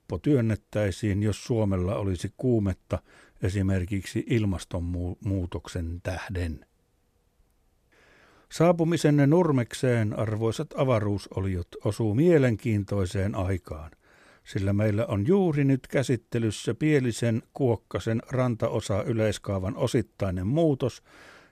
työnnettäisiin, jos Suomella olisi kuumetta esimerkiksi ilmastonmuutoksen tähden. Saapumisenne nurmekseen, arvoisat avaruusoliot, osuu mielenkiintoiseen aikaan, sillä meillä on juuri nyt käsittelyssä pielisen kuokkasen rantaosa yleiskaavan osittainen muutos,